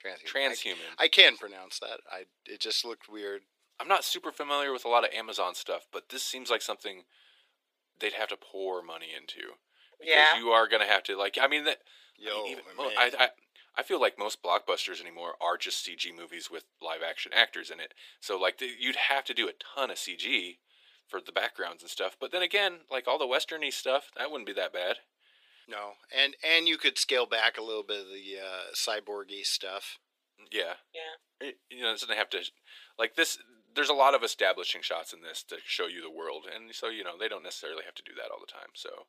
transhuman. I, can, I can pronounce that i it just looked weird i'm not super familiar with a lot of amazon stuff but this seems like something they'd have to pour money into because yeah. you are gonna have to like i mean that I yo mean, even, I, I i feel like most blockbusters anymore are just cg movies with live action actors in it so like th- you'd have to do a ton of cg for the backgrounds and stuff but then again like all the westerny stuff that wouldn't be that bad no and and you could scale back a little bit of the uh cyborgy stuff yeah yeah it, you know doesn't have to like this there's a lot of establishing shots in this to show you the world and so you know they don't necessarily have to do that all the time so